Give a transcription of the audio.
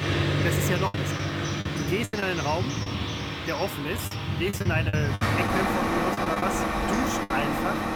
Das ist ja noch besser. Du gehst in einen Raum, der offen ist, gehst in eine Ecke von mir aus oder was, duscht einfach.